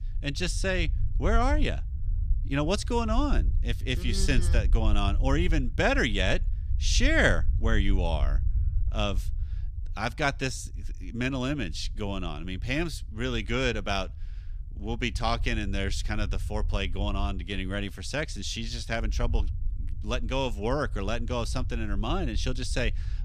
and just say where are you you know what's going on if, if you mm-hmm. sense that going on or even better yet share where you are of i've got this mental image going on i mean pam's really good about we'll be talking and there's kind of the foreplay going on to getting ready for sex and she's just having trouble letting go of work or letting go of something in her mind and she'll just say